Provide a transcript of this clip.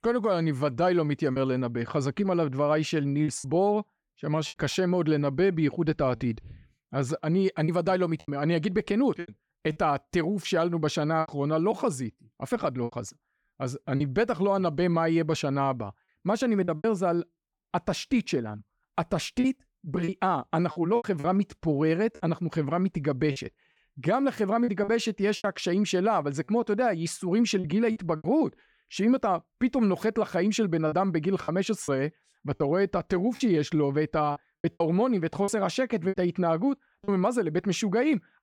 קודם כל, אני ודאי לא מתיימר לנבא. חזקים עליו דבריי של נילס בור, שאמר שקשה מאוד לנבא, בייחוד את העתיד. אז אני, אני ודאי לא מתיימר. אני אגיד בכנות, כן. את הטירוף שהיה בשנה האחרונה לא חזיתי, אף אחד לא חז. אז אני בטח לא אנבא מה יהיה בשנה הבאה. מה שאני מדבר זה על התשתית שלנו. התשתית בריאה. אנחנו לא חברה מתפוררת, אנחנו חברה מתגבשת. גם לחברה מתגבשת יש הקשיים שלה, אבל זה כמו, אתה יודע, ייסורים של גיל ההתבגרות. שאם אתה פתאום נוחת לחיים של בן אדם בגיל 15, ואתה רואה את הטירוף שיש לו, ואת, ה, ואת ההורמונים, ואת חוסר השקט, ואת ההתנהגות, אתה אומר, מה זה לבית משוגעים?